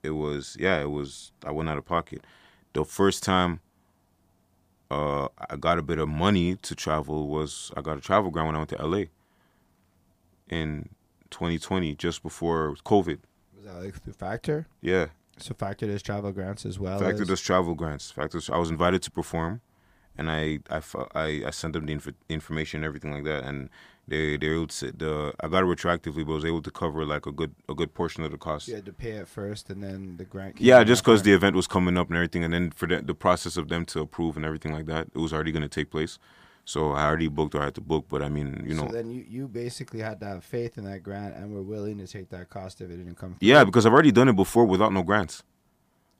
it was yeah it was i went out of pocket the first time uh i got a bit of money to travel was i got a travel grant when i went to la in 2020 just before covid was that like the factor yeah so, factor does travel grants as well. Factor does travel grants. Factors so I was invited to perform, and I, I, I, I sent them the inf- information and everything like that, and they, they were able to, the I got it retroactively, but I was able to cover like a good, a good portion of the cost. You had to pay it first, and then the grant. came Yeah, just because the event was coming up and everything, and then for the, the process of them to approve and everything like that, it was already going to take place. So I already booked. Or I had to book, but I mean, you so know. So then you, you basically had to have faith in that grant, and we're willing to take that cost if it didn't come. From yeah, you. because I've already done it before without no grants.